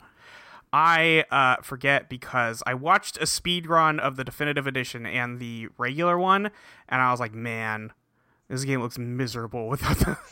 I uh, forget because I watched a speedrun of the Definitive Edition and the regular one, and I was like, man, this game looks miserable without the,